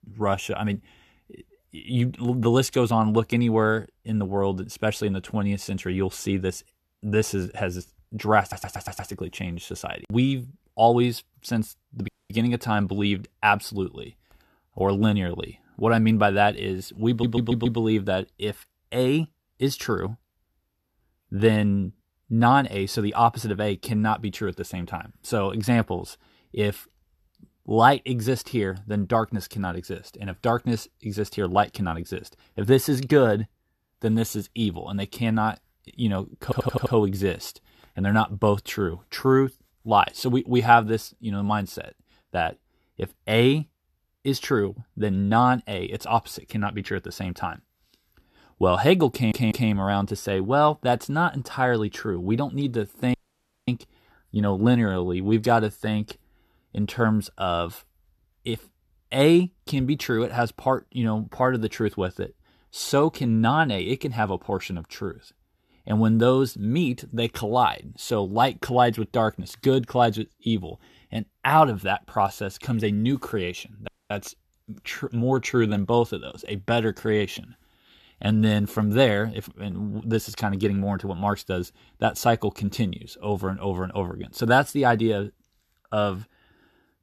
Russia, I mean, you, the list goes on. Look anywhere in the world, especially in the 20th century, you'll see this. This is, has drastically changed society. We've always, since the beginning of time, believed absolutely, or linearly. What I mean by that is we believe that if A is true, then non-A, so the opposite of A, cannot be true at the same time. So examples, if light exists here then darkness cannot exist and if darkness exists here light cannot exist if this is good then this is evil and they cannot you know coexist and they're not both true truth lies so we, we have this you know mindset that if a is true then non-a its opposite cannot be true at the same time well hegel came around to say well that's not entirely true we don't need to think you know linearly we've got to think in terms of a can be true; it has part, you know, part of the truth with it. So can non-A; it can have a portion of truth. And when those meet, they collide. So light collides with darkness; good collides with evil. And out of that process comes a new creation that's tr- more true than both of those, a better creation. And then from there, if and this is kind of getting more into what Marx does, that cycle continues over and over and over again. So that's the idea of.